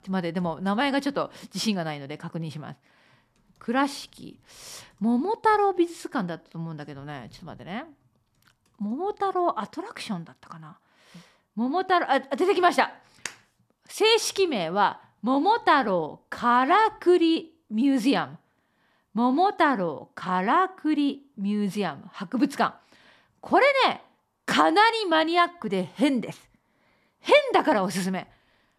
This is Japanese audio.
って、まででも名前がちょっと自信がないので、確認します。倉敷、桃太郎美術館だったと思うんだけどね、ちょっと待ってね、桃太郎アトラクションだったかな、桃太郎、あ、出てきました。正式名は、桃太郎からくりミュージアム。桃太郎からくりミュージアム。博物館。これね、かなりマニアックで変です。変だからおすすめ